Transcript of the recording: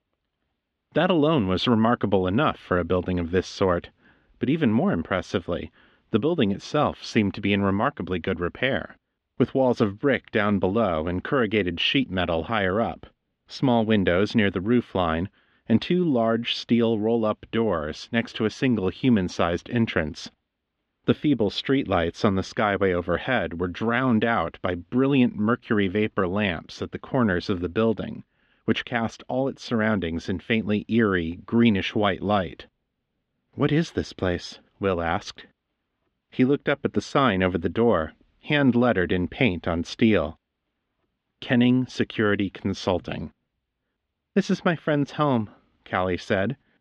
That alone was remarkable enough for a building of this sort, but even more impressively, the building itself seemed to be in remarkably good repair, with walls of brick down below and corrugated sheet metal higher up, small windows near the roof line and two large steel roll-up doors next to a single human-sized entrance. The feeble streetlights on the skyway overhead were drowned out by brilliant mercury vapor lamps at the corners of the building, which cast all its surroundings in faintly eerie greenish-white light. "What is this place?" Will asked. He looked up at the sign over the door, hand-lettered in paint on steel. Kenning Security Consulting. This is my friend's home," Callie said,